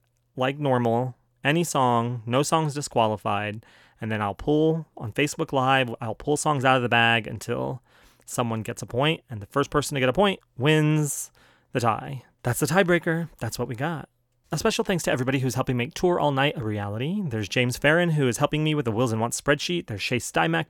like normal, any song, no songs disqualified, and then I'll pull on Facebook Live. I'll pull songs out of the bag until someone gets a point, and the first person to get a point wins the tie. That's the tiebreaker. That's what we got. A special thanks to everybody who's helping make Tour All Night a reality. There's James Farron, who is helping me with the wills and wants spreadsheet. There's Shay Stymack